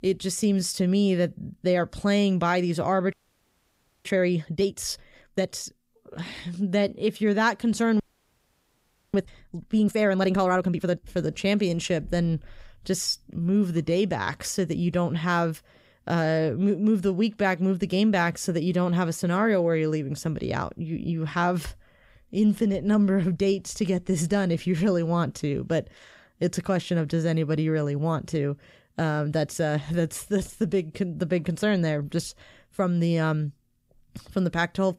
it just seems to me that they are playing by these arbitrary dates that that if you're that concerned with being fair and letting Colorado compete for the for the championship then just move the day back so that you don't have uh m- move the week back move the game back so that you don't have a scenario where you're leaving somebody out you you have infinite number of dates to get this done if you really want to. But it's a question of does anybody really want to? Um, that's uh, that's that's the big con- the big concern there. Just from the um from the pac12